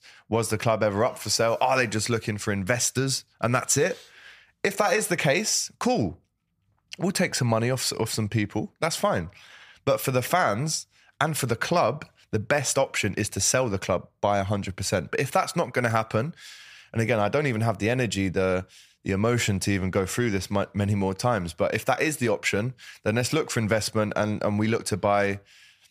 Was the club ever up for sale? Are they just looking for investors and that's it? If that is the case, cool. We'll take some money off, off some people. That's fine. But for the fans and for the club, the best option is to sell the club by 100%. But if that's not going to happen, and again, I don't even have the energy, the. The emotion to even go through this many more times. But if that is the option, then let's look for investment and, and we look to buy